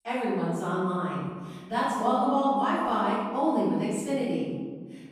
everyone's online. That's wall to wall Wi Fi only with Xfinity.